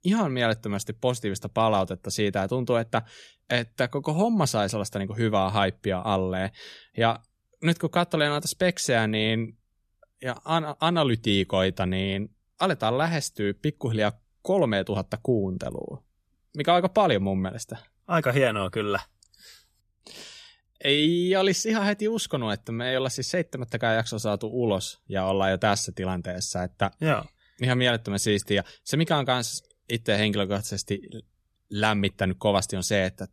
ihan mielettömästi positiivista palautetta siitä ja tuntuu, että, että koko homma sai sellaista niinku hyvää haippia alle. Ja nyt kun katsoin näitä speksejä niin, ja an- analytiikoita, niin aletaan lähestyä pikkuhiljaa 3000 kuuntelua mikä on aika paljon mun mielestä. Aika hienoa kyllä. Ei olisi ihan heti uskonut, että me ei olla siis seitsemättäkään jaksoa saatu ulos ja ollaan jo tässä tilanteessa. Että Joo. Ihan mielettömän siistiä. Se mikä on myös itse henkilökohtaisesti lämmittänyt kovasti on se, että